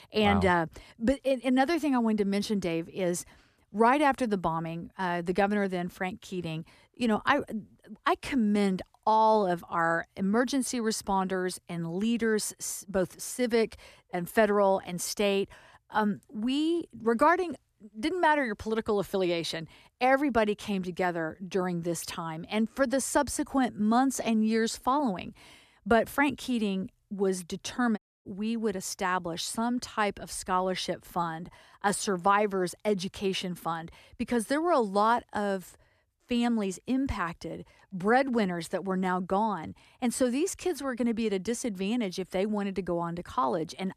And wow. uh, but in, another thing I wanted to mention, Dave, is. Right after the bombing, uh, the governor then Frank Keating. You know, I I commend all of our emergency responders and leaders, both civic and federal and state. Um, we regarding didn't matter your political affiliation, everybody came together during this time and for the subsequent months and years following. But Frank Keating. Was determined that we would establish some type of scholarship fund, a survivor's education fund, because there were a lot of families impacted, breadwinners that were now gone. And so these kids were going to be at a disadvantage if they wanted to go on to college. And